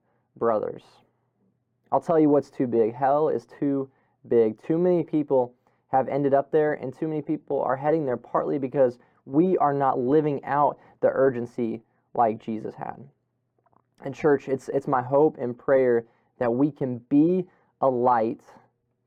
brothers. I'll tell you what's too big. Hell is too big. Too many people have ended up there, and too many people are heading there partly because we are not living out the urgency like Jesus had. And, church, it's, it's my hope and prayer that we can be a light